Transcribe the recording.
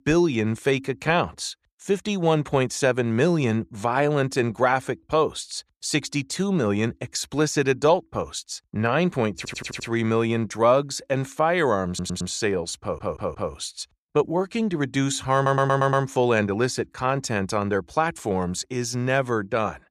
billion fake accounts. 51.7 million violent and graphic posts 62 million explicit adult posts 9.3 million drugs and firearms sales posts but working to reduce harmful and illicit content on their platforms is never done